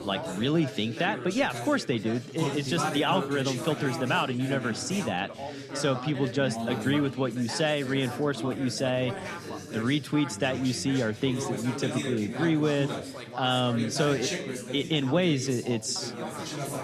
like, really think that. But yeah, of course they do. It's just the algorithm filters them out, and you never see that. So people just agree with what you say, reinforce what you say. The retweets that you see are things that you typically agree with. Um, so it, it, in ways, it, it's